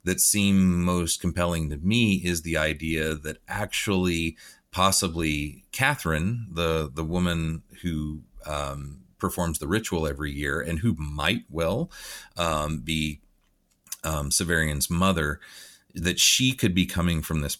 that seem most compelling to me is the idea that actually, possibly, Catherine, the the woman who um, performs the ritual every year, and who might well um, be um, Severian's mother, that she could be coming from this